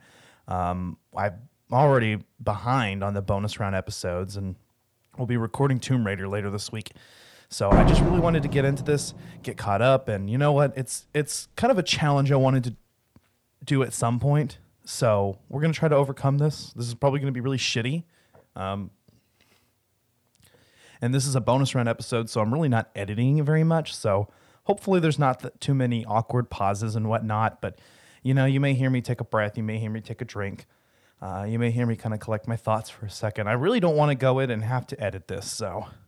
um I'm already behind on the bonus round episodes, and we'll be recording Tomb Raider later this week. So I just really wanted to get into this, get caught up, and you know what? It's it's kind of a challenge I wanted to do at some point. So we're gonna try to overcome this. This is probably gonna be really shitty. Um and this is a bonus round episode, so I'm really not editing very much. So, hopefully, there's not that too many awkward pauses and whatnot. But, you know, you may hear me take a breath, you may hear me take a drink, uh, you may hear me kind of collect my thoughts for a second. I really don't want to go in and have to edit this. So,